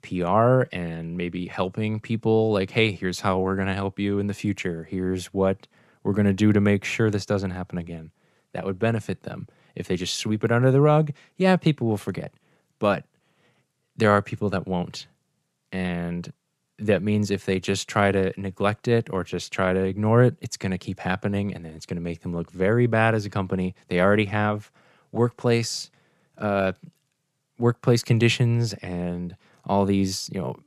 PR and maybe helping people, like, hey, here's how we're gonna help you in the future. Here's what we're gonna do to make sure this doesn't happen again. That would benefit them. If they just sweep it under the rug, yeah, people will forget. But there are people that won't, and that means if they just try to neglect it or just try to ignore it, it's gonna keep happening, and then it's gonna make them look very bad as a company. They already have workplace uh, workplace conditions and all these, you know,